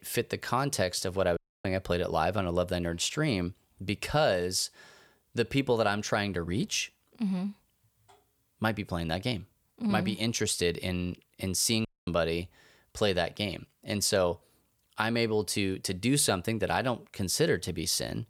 fit the context of what I was doing. I played it live on a Love that Nerd stream because the people that I'm trying to reach mm-hmm. might be playing that game might be interested in in seeing somebody play that game. And so I'm able to to do something that I don't consider to be sin